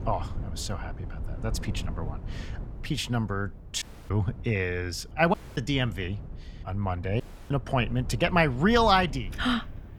oh, I was so happy about that. That's peach number one. Peach number two is I went the DMV on Monday an appointment to get my real ID.